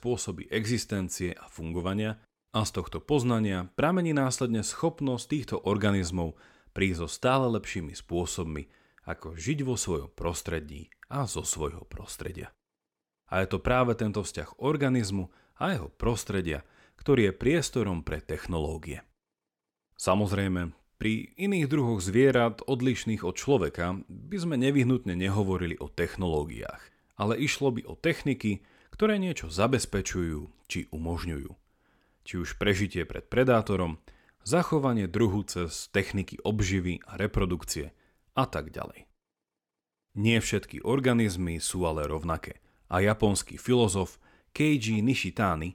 existencie a fungovania, a z tohto poznania pramení následne schopnosť týchto organizmov prísť so stále lepšími spôsobmi, ako žiť vo svojom prostredí a zo svojho prostredia a je to práve tento vzťah organizmu a jeho prostredia, ktorý je priestorom pre technológie. Samozrejme, pri iných druhoch zvierat odlišných od človeka by sme nevyhnutne nehovorili o technológiách, ale išlo by o techniky, ktoré niečo zabezpečujú či umožňujú. Či už prežitie pred predátorom, zachovanie druhu cez techniky obživy a reprodukcie a tak ďalej. Nie všetky organizmy sú ale rovnaké a japonský filozof Keiji Nishitani